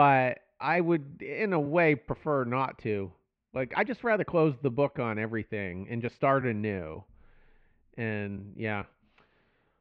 i would in a way prefer not to like i would just rather close the book on everything and just start anew and yeah